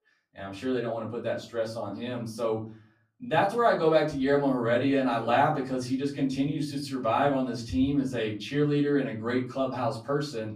And I'm sure they don't want to put that stress on him. So that's where I go back to Guillermo Heredia and I laugh because he just continues to survive on this team as a cheerleader and a great clubhouse person.